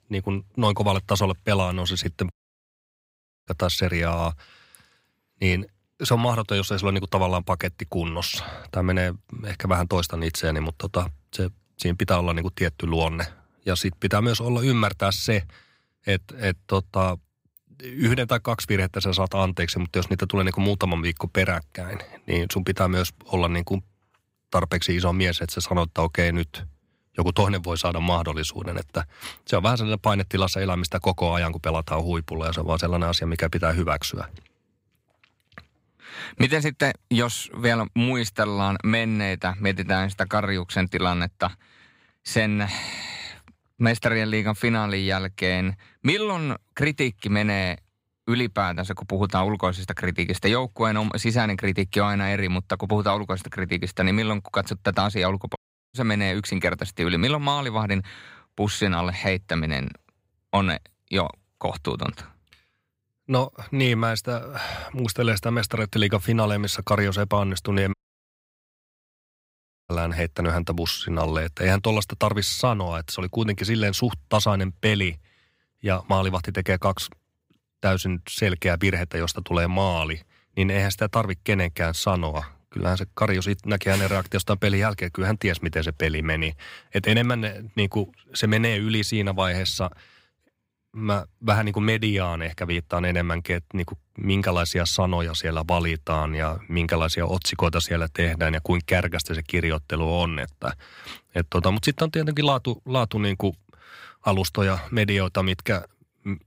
niin noin kovalle tasolle pelaan on se sitten Bundesliga valioliika tai Serie A, niin se on mahdoton, jos ei sillä ole tavallaan paketti kunnossa. Tämä menee ehkä vähän toistan itseäni, mutta tota, se, siinä pitää olla niin kuin tietty luonne. Ja sitten pitää myös olla ymmärtää se, että et tota, yhden tai kaksi virhettä sä saat anteeksi, mutta jos niitä tulee niin kuin muutaman viikko peräkkäin, niin sun pitää myös olla niin kuin tarpeeksi iso mies, että sä sanoo, että okei nyt joku toinen voi saada mahdollisuuden. Että se on vähän sellainen painetilassa elämistä koko ajan, kun pelataan huipulla ja se on vaan sellainen asia, mikä pitää hyväksyä. Miten sitten, jos vielä muistellaan menneitä, mietitään sitä Karjuksen tilannetta sen Mestarien liigan finaalin jälkeen. Milloin kritiikki menee ylipäätänsä, kun puhutaan ulkoisista kritiikistä? Joukkueen sisäinen kritiikki on aina eri, mutta kun puhutaan ulkoisista kritiikistä, niin milloin kun katsot tätä asiaa ulkopuolelta, milloin se menee yksinkertaisesti yli? Milloin maalivahdin pussin alle heittäminen on jo kohtuutonta? No niin, mä en sitä muistele sitä missä Karjo epäonnistui, niin en sinällään heittänyt häntä bussin alle. Että eihän tuollaista tarvitsisi sanoa, että se oli kuitenkin silleen suht tasainen peli ja maalivahti tekee kaksi täysin selkeää virhettä, josta tulee maali. Niin eihän sitä tarvi kenenkään sanoa. Kyllähän se Karjo sitten näki hänen reaktiostaan pelin jälkeen, kyllähän ties miten se peli meni. Että enemmän ne, niin se menee yli siinä vaiheessa, Mä vähän niin kuin mediaan ehkä viittaan enemmänkin, että niin kuin minkälaisia sanoja siellä valitaan ja minkälaisia otsikoita siellä tehdään ja kuinka kärkästä se kirjoittelu on. Et tota. Mutta sitten on tietenkin laatualustoja, laatu niin medioita, mitkä